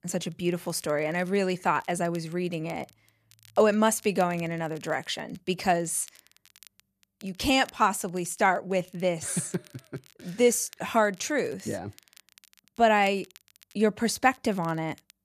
and such a beautiful story. And I really thought as I was reading it, oh, it must be going in another direction because. You can't possibly start with this, this hard truth. Yeah. But I your perspective on it,